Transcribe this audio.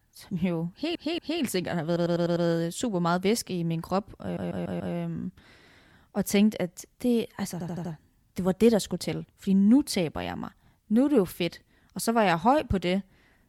Som jo helt sikkert har været super meget væske i min krop. Øh, og tænkte, at det altså det var det, der skulle til. For nu taber jeg mig. Nu er det jo fedt. Og så var jeg høj på det.